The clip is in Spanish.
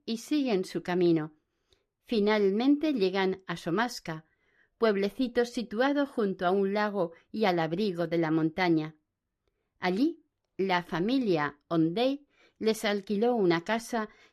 y siguen su camino. Finalmente llegan a Somasca, pueblecito situado junto a un lago y al abrigo de la montaña. Allí, la familia Ondei les alquiló una casa